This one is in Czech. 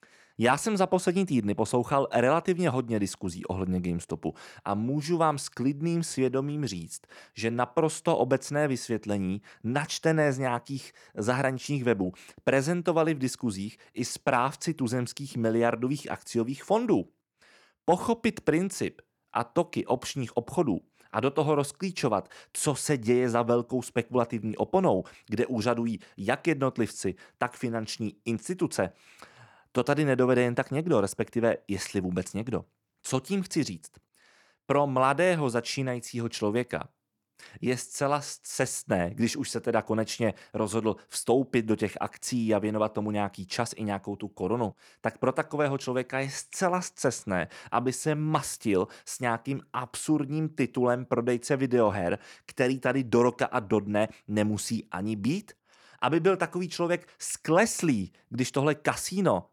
Já jsem za poslední týdny poslouchal relativně hodně diskuzí ohledně GameStopu a můžu vám s klidným svědomím říct, že naprosto obecné vysvětlení, načtené z nějakých zahraničních webů, prezentovali v diskuzích i správci tuzemských miliardových akciových fondů. Pochopit princip a toky občních obchodů a do toho rozklíčovat, co se děje za velkou spekulativní oponou, kde úřadují jak jednotlivci, tak finanční instituce, to tady nedovede jen tak někdo, respektive jestli vůbec někdo. Co tím chci říct? Pro mladého začínajícího člověka je zcela cestné, když už se teda konečně rozhodl vstoupit do těch akcí a věnovat tomu nějaký čas i nějakou tu korunu, tak pro takového člověka je zcela cestné, aby se mastil s nějakým absurdním titulem prodejce videoher, který tady do roka a do dne nemusí ani být. Aby byl takový člověk skleslý, když tohle kasíno